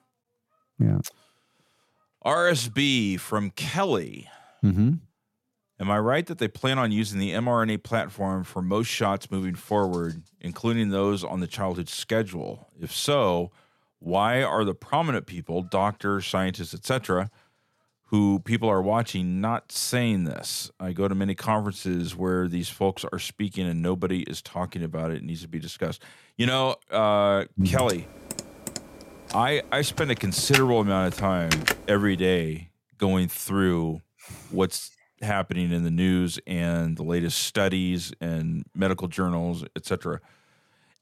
yeah RSB from Kelly. Mm-hmm. Am I right that they plan on using the mRNA platform for most shots moving forward, including those on the childhood schedule? If so, why are the prominent people, doctors, scientists, et cetera, who people are watching, not saying this? I go to many conferences where these folks are speaking and nobody is talking about it. It needs to be discussed. You know, uh, mm-hmm. Kelly, I I spend a considerable amount of time every day going through. What's happening in the news and the latest studies and medical journals, etc.